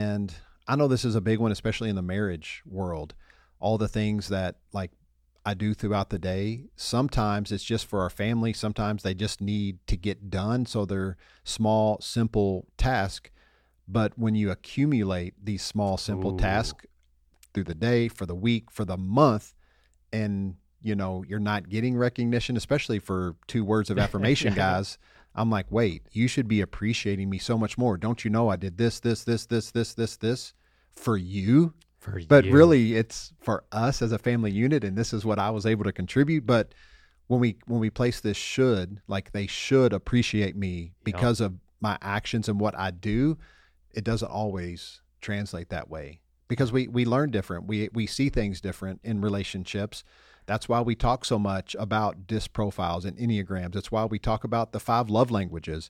I know this is a big one, especially in the marriage world. All the things that like I do throughout the day, sometimes it's just for our family. Sometimes they just need to get done. So they're small, simple tasks, but when you accumulate these small, simple tasks through the day, for the week, for the month and you know you're not getting recognition especially for two words of affirmation guys yeah. i'm like wait you should be appreciating me so much more don't you know i did this this this this this this this for you for but you. really it's for us as a family unit and this is what i was able to contribute but when we when we place this should like they should appreciate me because yeah. of my actions and what i do it doesn't always translate that way because we we learn different we we see things different in relationships that's why we talk so much about disc profiles and enneagrams. That's why we talk about the five love languages,